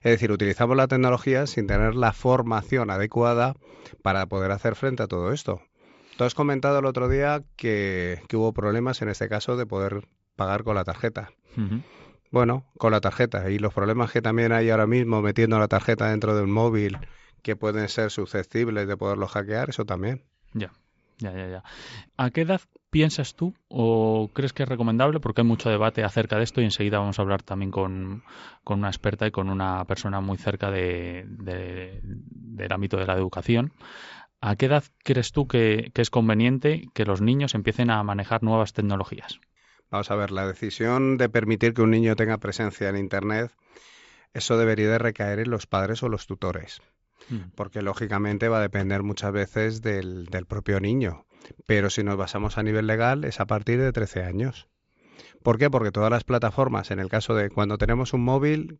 Es decir, utilizamos la tecnología sin tener la formación adecuada para poder hacer frente a todo esto. Tú has comentado el otro día que, que hubo problemas en este caso de poder pagar con la tarjeta. Uh-huh. Bueno, con la tarjeta. Y los problemas que también hay ahora mismo metiendo la tarjeta dentro del móvil que pueden ser susceptibles de poderlo hackear, eso también. Ya, yeah. ya, yeah, ya, yeah, ya. Yeah. ¿A qué edad? ¿Piensas tú o crees que es recomendable, porque hay mucho debate acerca de esto y enseguida vamos a hablar también con, con una experta y con una persona muy cerca de, de, del ámbito de la educación, ¿a qué edad crees tú que, que es conveniente que los niños empiecen a manejar nuevas tecnologías? Vamos a ver, la decisión de permitir que un niño tenga presencia en Internet, eso debería de recaer en los padres o los tutores, hmm. porque lógicamente va a depender muchas veces del, del propio niño. Pero si nos basamos a nivel legal, es a partir de 13 años. ¿Por qué? Porque todas las plataformas, en el caso de cuando tenemos un móvil,